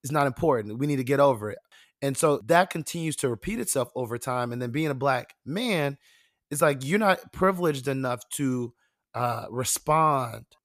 is not important. We need to get over it. And so that continues to repeat itself over time. And then being a black man, it's like you're not privileged enough to uh, respond